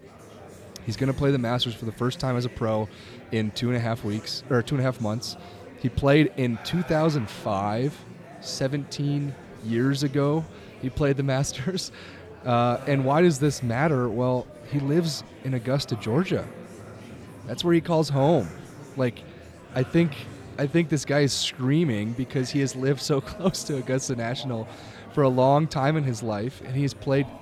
he's going to play the masters for the first time as a pro in two and a half weeks or two and a half months he played in 2005 17 years ago he played the masters uh, and why does this matter well he lives in augusta georgia that's where he calls home like i think i think this guy is screaming because he has lived so close to augusta national for a long time in his life and he has played